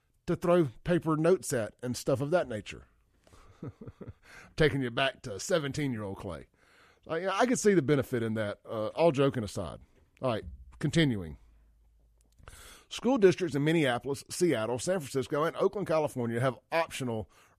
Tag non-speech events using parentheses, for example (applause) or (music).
to throw paper notes at and stuff of that nature. (laughs) Taking you back to 17 year old Clay. I could see the benefit in that, uh, all joking aside. All right, continuing. School districts in Minneapolis, Seattle, San Francisco, and Oakland, California, have optional